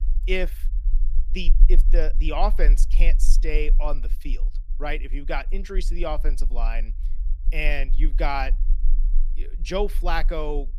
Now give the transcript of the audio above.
if. The if the the offense can't stay on the field, right? If you've got injuries to the offensive line, and you've got Joe Flacco